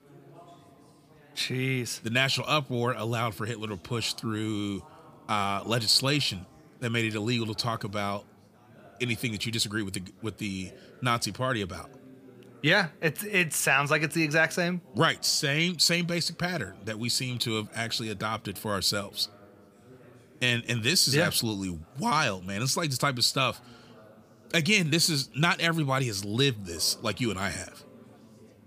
Jeez. The national uproar allowed for Hitler to push through uh, legislation that made it illegal to talk about anything that you disagree with the with the Nazi Party about. Yeah, it it sounds like it's the exact same. Right, same same basic pattern that we seem to have actually adopted for ourselves. And, and this is yeah. absolutely wild, man. It's like the type of stuff. Again, this is not everybody has lived this like you and I have.